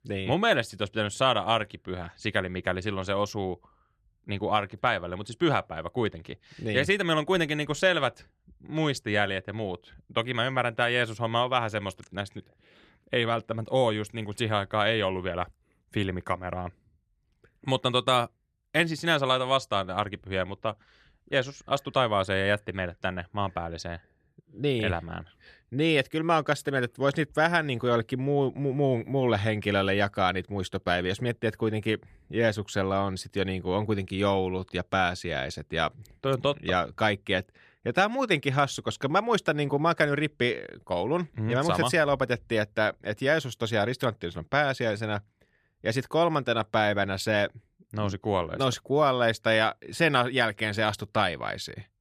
Niin. Mun mielestä olisi pitänyt saada arkipyhä, sikäli mikäli silloin se osuu. Niin kuin arkipäivälle, mutta siis pyhäpäivä kuitenkin. Niin. Ja siitä meillä on kuitenkin niin kuin selvät muistijäljet ja muut. Toki mä ymmärrän, että tämä Jeesus-homma on vähän semmoista, että näistä nyt ei välttämättä ole, just niin kuin siihen aikaan ei ollut vielä filmikameraa. Mutta tota, ensin siis sinänsä laita vastaan ne mutta Jeesus astui taivaaseen ja jätti meidät tänne maan pääliseen niin. elämään. Niin, että kyllä mä oon kanssa sitä mieltä, että vois nyt vähän niin kuin muu, muu, muu, muulle henkilölle jakaa niitä muistopäiviä. Jos miettii, että kuitenkin Jeesuksella on, sit jo niin kuin, on kuitenkin joulut ja pääsiäiset ja, ja kaikki. Et, ja tämä on muutenkin hassu, koska mä muistan, niin kuin, mä rippi rippikoulun mm, ja mä muistan, siellä opetettiin, että, että Jeesus tosiaan ristilanttiin on pääsiäisenä. Ja sitten kolmantena päivänä se nousi kuolleista. nousi kuolleista ja sen jälkeen se astui taivaisiin.